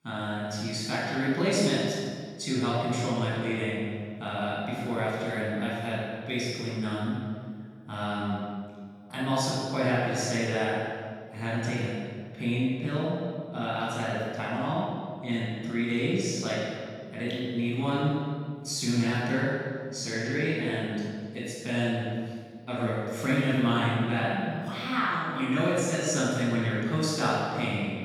to use factor replacement to help control my bleeding uh, before after and i've had basically none um, i'm also quite happy to say that i haven't taken a pain pill uh, outside of tylenol in three days like i didn't need one Soon after surgery, and it's been a refrain of mine that wow, you know, it says something when your post op pain